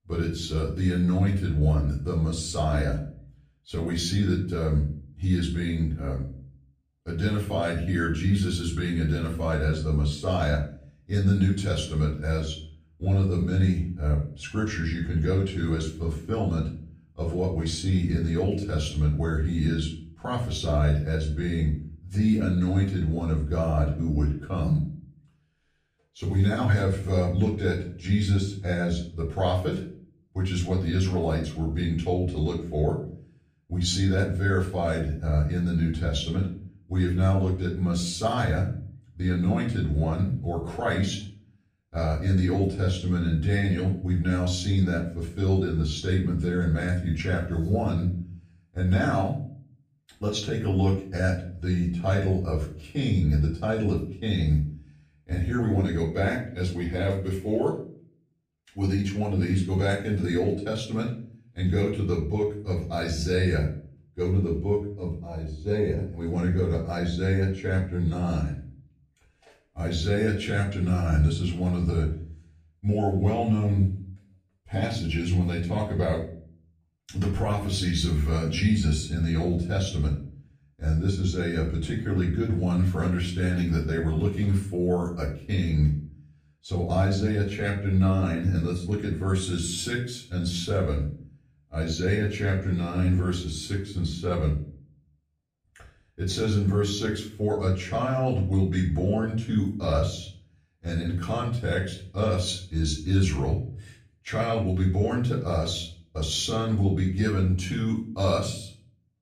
But it's uh, the anointed one, the Messiah. So we see that um, he is being um, identified here. Jesus is being identified as the Messiah in the New Testament as one of the many uh, scriptures you can go to as fulfillment of what we see in the Old Testament, where he is prophesied as being the anointed one of God who would come. So we now have uh, looked at Jesus as the prophet. Which is what the Israelites were being told to look for. We see that verified uh, in the New Testament. We have now looked at Messiah, the anointed one, or Christ, uh, in the Old Testament in Daniel. We've now seen that fulfilled in the statement there in Matthew chapter 1. And now let's take a look at the title of king, the title of king. And here we want to go back as we have before. With each one of these, go back into the Old Testament and go to the book of Isaiah. Go to the book of Isaiah, and we want to go to Isaiah chapter 9. Isaiah chapter 9. This is one of the more well known passages when they talk about the prophecies of uh, Jesus in the Old Testament. And this is a, a particularly good one for understanding that they were looking for a king. So, Isaiah chapter 9, and let's look at verses 6 and 7. Isaiah chapter 9, verses 6 and 7. It says in verse 6 For a child will be born to us, and in context, us is Israel. Child will be born to us, a son will be given to us,